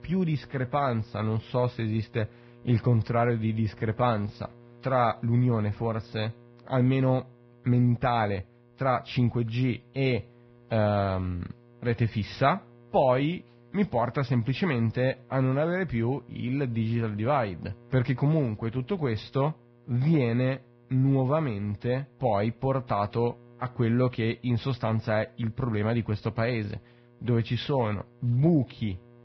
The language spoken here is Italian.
più discrepanza non so se esiste il contrario di discrepanza tra l'unione forse almeno mentale tra 5g e ehm, rete fissa poi mi porta semplicemente a non avere più il digital divide perché comunque tutto questo viene nuovamente poi portato a quello che in sostanza è il problema di questo paese, dove ci sono buchi